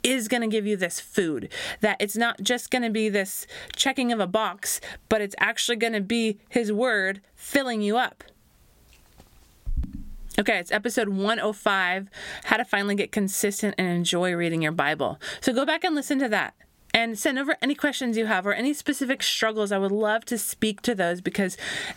is going to give you this food, that it's not just going to be this checking of a box, but it's actually going to be His Word filling you up. Okay, it's episode 105, how to finally get consistent and enjoy reading your Bible. So go back and listen to that and send over any questions you have or any specific struggles. I would love to speak to those because